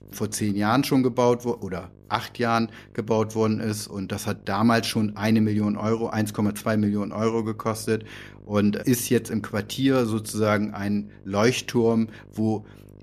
vor zehn Jahren schon gebaut wurde oder acht Jahren gebaut worden ist. Und das hat damals schon eine Million Euro, 1,2 Millionen Euro gekostet und ist jetzt im Quartier sozusagen ein Leuchtturm, wo